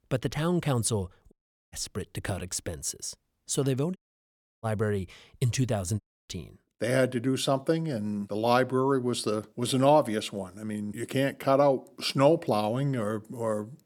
But the town council was desperate to cut expenses, so they voted library in 2015 they had to do something and the library was, the, was an obvious one i mean you can't cut out snow plowing or, or